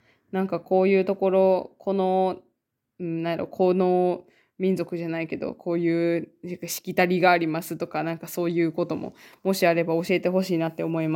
なんかこういうところこのなんだううころうこのこの民族じゃないけど、こういうし,しきたりがあります。とか、なんかそういうことももしあれば教えてほしいなって思い